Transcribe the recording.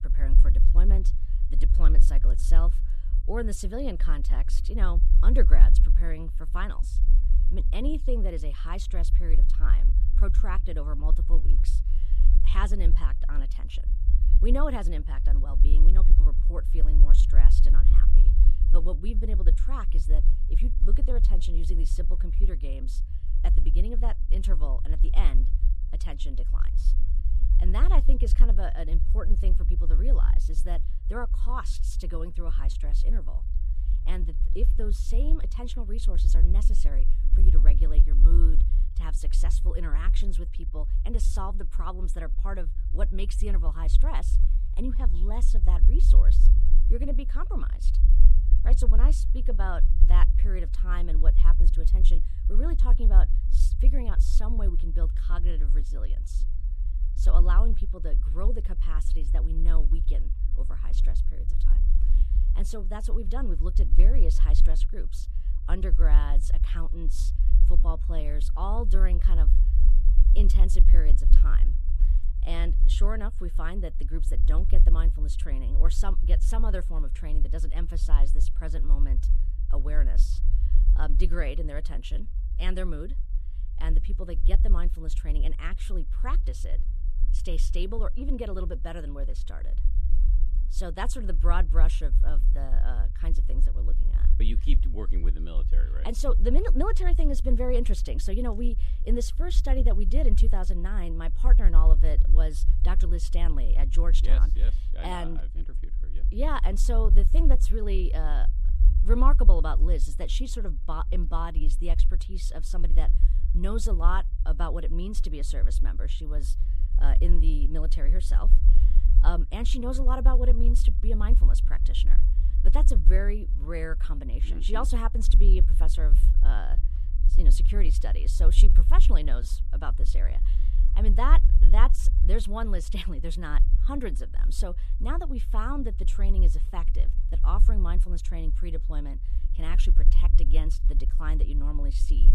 preparing for deployment, the deployment cycle itself or in the civilian context, you know, undergrads preparing for finals. I mean anything that is a high stress period of time, protracted over multiple weeks, has an impact on attention. We know it has an impact on well-being. We know people report feeling more stressed and unhappy. But what we've been able to track is that if you look at their attention using these simple computer games at the beginning of that interval and at the end, attention declines. And that I think is kind of a, an important thing for people to realize is that there are costs to going through a high stress interval, and that if those same attentional resources are necessary for you to regulate your mood, to have successful interactions with people, and to solve the problems that are part of what makes the interval high stress, and you have less of that resource, you're going to be compromised, right? So when I speak about that period of time and what happens to attention, we're really talking about figuring out some way we can build cognitive resilience. So, allowing people to grow the capacities that we know weaken over high stress periods of time. And so that's what we've done. We've looked at various high stress groups undergrads, accountants, football players, all during kind of intensive periods of time. And sure enough, we find that the groups that don't get the mindfulness training or some, get some other form of training that doesn't emphasize this present moment awareness um, degrade in their attention and their mood. And the people that get the mindfulness training and actually practice it. Stay stable or even get a little bit better than where they started. So that's sort of the broad brush of, of the uh, kinds of things that we're looking at. But you keep working with the military, right? And so the military thing has been very interesting. So, you know, we, in this first study that we did in 2009, my partner in all of it was Dr. Liz Stanley at Georgetown. Yes, yes. I, and, uh, I've interviewed her, yeah. Yeah. And so the thing that's really uh, remarkable about Liz is that she sort of bo- embodies the expertise of somebody that knows a lot about what it means to be a service member. She was. Uh, in the military herself. Um, and she knows a lot about what it means to be a mindfulness practitioner. But that's a very rare combination. Mm-hmm. She also happens to be a professor of uh, you know, security studies, so she professionally knows about this area. I mean, that, that's, there's one Liz Stanley. There's not hundreds of them. So now that we found that the training is effective, that offering mindfulness training pre-deployment can actually protect against the decline that you normally see,